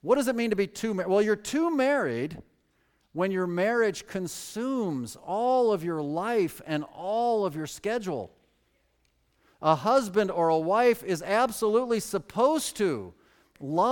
What does it mean to be too married? Well, you're too married when your marriage consumes all of your life and all of your schedule. A husband or a wife is absolutely supposed to